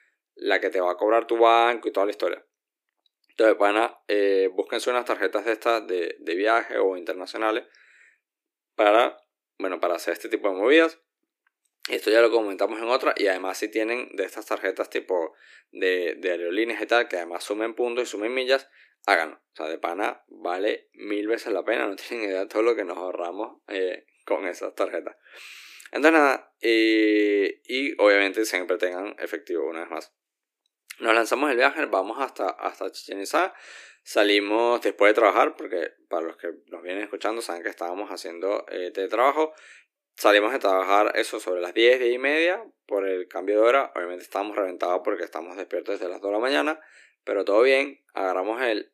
la que te va a cobrar tu banco y toda la historia. De PANA, eh, búsquense unas tarjetas de estas de, de viaje o internacionales para, bueno, para hacer este tipo de movidas. Esto ya lo comentamos en otra. Y además, si tienen de estas tarjetas tipo de, de aerolíneas y tal, que además sumen puntos y sumen millas, háganlo. O sea, de PANA vale mil veces la pena. No tienen idea de todo lo que nos ahorramos eh, con esas tarjetas. Entonces, nada, eh, y obviamente siempre tengan efectivo, una vez más. Nos lanzamos el viaje, vamos hasta, hasta Chichen Itza. Salimos después de trabajar, porque para los que nos vienen escuchando saben que estábamos haciendo eh, de trabajo. Salimos a trabajar eso sobre las 10, 10 y media por el cambio de hora. Obviamente estamos reventados porque estamos despiertos desde las 2 de la mañana. Pero todo bien, agarramos el,